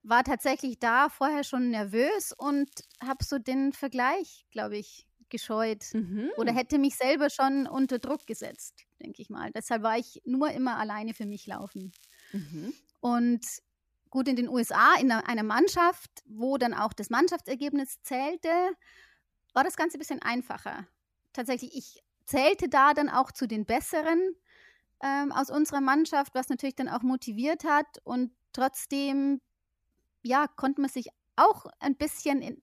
war tatsächlich da vorher schon nervös und habe so den Vergleich, glaube ich, Gescheut mhm. oder hätte mich selber schon unter Druck gesetzt, denke ich mal. Deshalb war ich nur immer alleine für mich laufen. Mhm. Und gut, in den USA, in einer Mannschaft, wo dann auch das Mannschaftsergebnis zählte, war das Ganze ein bisschen einfacher. Tatsächlich, ich zählte da dann auch zu den Besseren ähm, aus unserer Mannschaft, was natürlich dann auch motiviert hat. Und trotzdem, ja, konnte man sich auch ein bisschen in,